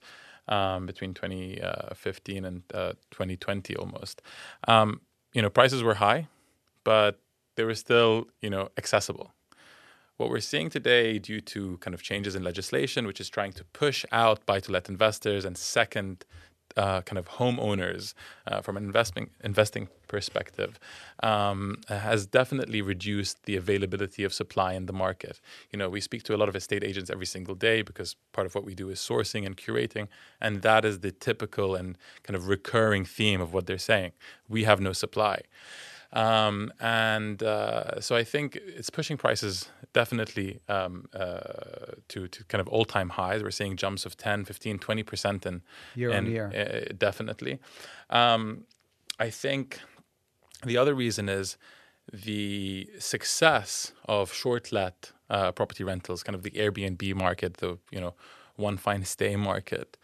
um, between 2015 and uh, 2020 almost. Um, you know, prices were high, but they were still, you know, accessible. What we're seeing today, due to kind of changes in legislation, which is trying to push out buy to let investors and second, uh, kind of homeowners uh, from an investment, investing perspective um, has definitely reduced the availability of supply in the market. You know, we speak to a lot of estate agents every single day because part of what we do is sourcing and curating. And that is the typical and kind of recurring theme of what they're saying we have no supply. Um, and uh, so I think it's pushing prices definitely um, uh, to to kind of all-time highs we're seeing jumps of 10 15 20 percent in Year-on-year. In, uh, definitely um, I think the other reason is the success of short let uh, property rentals kind of the Airbnb market the you know one fine stay market